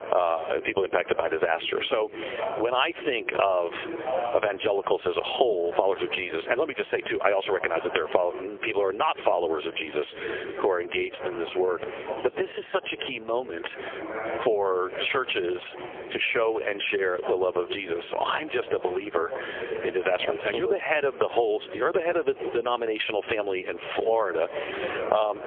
uh, people impacted by disaster. So, when I think of evangelicals as a whole, followers of Jesus, and let me just say, too, I also recognize that there are follow- people who are not followers of Jesus who are engaged in this work, but this is such a key moment for churches to show and share the love of Jesus. So, I'm just a believer. In disaster relief. Absolutely. Now you're the head of the whole. You're the head of the denominational family in Florida. Um,